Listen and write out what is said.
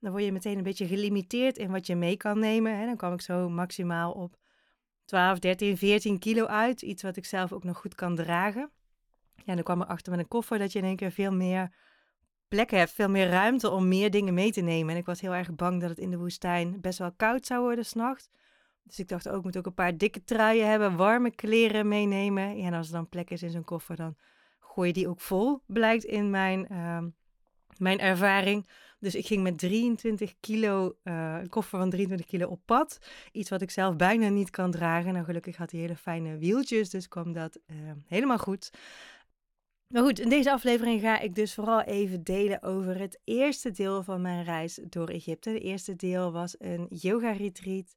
Dan word je meteen een beetje gelimiteerd in wat je mee kan nemen. Hè? Dan kwam ik zo maximaal op. 12, 13, 14 kilo uit. Iets wat ik zelf ook nog goed kan dragen. Ja, en dan kwam er achter met een koffer dat je in één keer veel meer plekken hebt. Veel meer ruimte om meer dingen mee te nemen. En ik was heel erg bang dat het in de woestijn best wel koud zou worden s'nacht. Dus ik dacht ook, oh, ik moet ook een paar dikke truien hebben, warme kleren meenemen. Ja, en als er dan plek is in zo'n koffer, dan gooi je die ook vol. Blijkt in mijn. Um... Mijn ervaring. Dus ik ging met 23 kilo uh, een koffer van 23 kilo op pad. Iets wat ik zelf bijna niet kan dragen. Nou gelukkig had hij hele fijne wieltjes. Dus kwam dat uh, helemaal goed. Maar goed, in deze aflevering ga ik dus vooral even delen over het eerste deel van mijn reis door Egypte. Het eerste deel was een yoga retreat